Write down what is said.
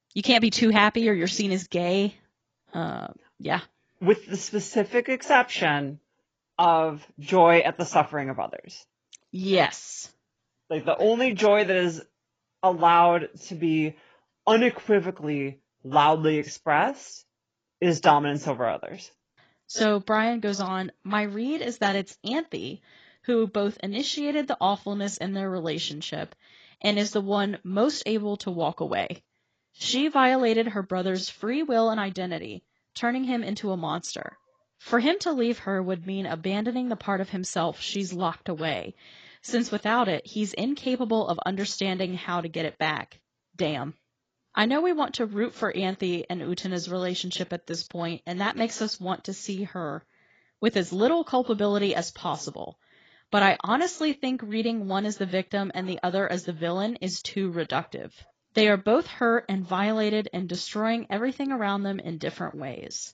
You can't be too happy, or you're seen as gay. Uh, yeah, with the specific exception of joy at the suffering of others. Yes, like the only joy that is allowed to be unequivocally loudly expressed is dominance over others. So Brian goes on. My read is that it's Anthy who both initiated the awfulness in their relationship, and is the one most able to walk away. She violated her brother's free will and identity, turning him into a monster. For him to leave her would mean abandoning the part of himself she's locked away, since without it, he's incapable of understanding how to get it back. Damn. I know we want to root for Anthe and Utina's relationship at this point, and that makes us want to see her with as little culpability as possible. But I honestly think reading one as the victim and the other as the villain is too reductive. They are both hurt and violated and destroying everything around them in different ways.